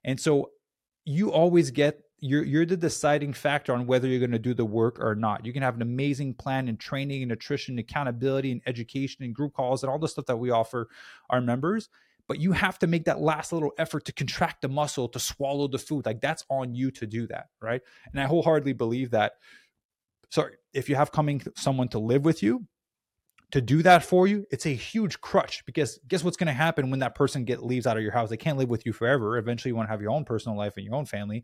and so you always get you're, you're the deciding factor on whether you're gonna do the work or not. You can have an amazing plan and training and attrition, and accountability, and education and group calls and all the stuff that we offer our members, but you have to make that last little effort to contract the muscle to swallow the food. Like that's on you to do that, right? And I wholeheartedly believe that. Sorry, if you have coming someone to live with you to do that for you, it's a huge crutch because guess what's gonna happen when that person get, leaves out of your house? They can't live with you forever. Eventually you wanna have your own personal life and your own family.